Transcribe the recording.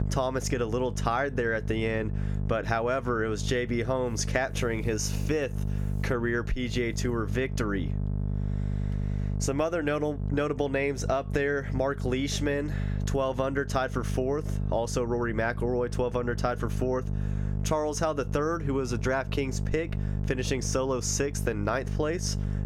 Thomas get a little tired there at the end, but however, it was JB Holmes capturing his fifth career PGA Tour victory. Some other notable names up there: Mark Leishman, twelve under, tied for fourth. Also Rory McIlroy, twelve under, tied for fourth. Charles Howe the third, who was a DraftKings pick, finishing solo sixth and ninth place.